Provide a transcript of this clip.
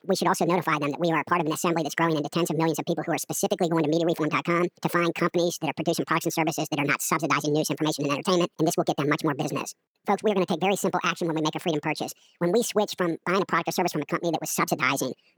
we should also notify them that we are a part of an assembly that's growing into tens of millions of people who are specifically going to mediareform.com to find companies that are producing products and services that are not subsidizing news information and entertainment and this will get them much more business folks we're going to take very simple action when we make a freedom purchase when we switch from buying a product or service from a company that was subsidizing